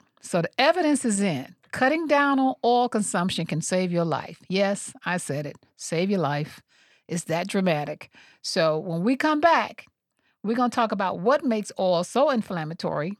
So the evidence is in cutting down on oil consumption can save your life. Yes, I said it save your life. It's that dramatic. So when we come back, we're going to talk about what makes oil so inflammatory